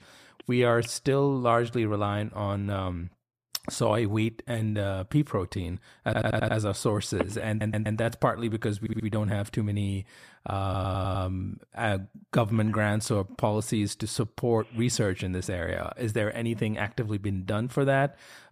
we are still largely reliant on. Um, Soy, wheat, and uh, pea protein as our sources. And that's partly because we don't have too many um, uh, government grants or policies to support research in this area. Is there anything actively been done for that? Uh,